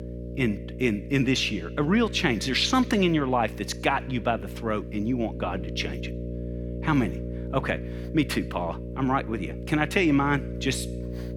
in, in, in this year? A real change. There's something in your life that's got you by the throat and you want God to change it. How many? Okay, me too, Paul, I'm right with you. Can I tell you mine? Just